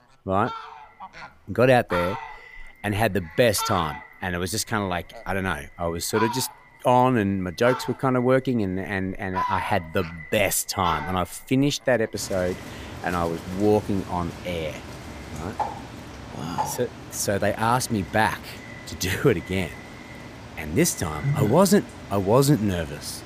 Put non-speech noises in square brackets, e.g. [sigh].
Right. Got out there and had the best time. And it was just kind of like, I don't know, I was sort of just on and my jokes were kind of working and and and I had the best time and I finished that episode and I was walking on air right wow so so they asked me back to do it again and this time [laughs] I wasn't I wasn't nervous